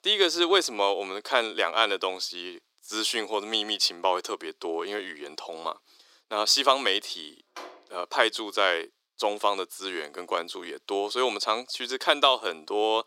第一个是为什么我们看两岸的东西，资讯或者秘密情报会特别多，因为语言通嘛。然后，西方媒体，呃，派驻在中方的资源跟关注也多，所以我们常其实看到很多